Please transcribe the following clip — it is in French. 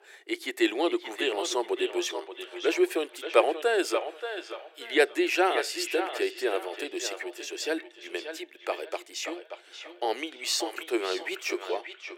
et qui étaient loin de couvrir l'ensemble des besoins. Là, je vais faire une petite parenthèse. Il y a déjà un système qui a été inventé de sécurité sociale du même type, par répartition, en 1888, je crois,